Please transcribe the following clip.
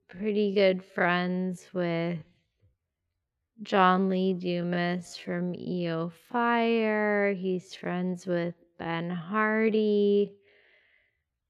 pretty good friends with John Lee Dumas from EO Fire. He's friends with Ben Hardy,